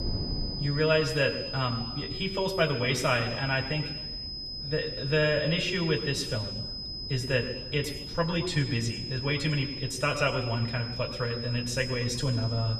you realize that um, he falls by the wayside, and I think the the an issue with this film is that it's probably too busy. There's way too many. It starts out with one kind of plot thread, then it segues to another.